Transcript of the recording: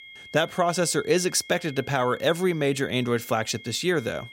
That processor is expected to power every major Android flagship this year, though.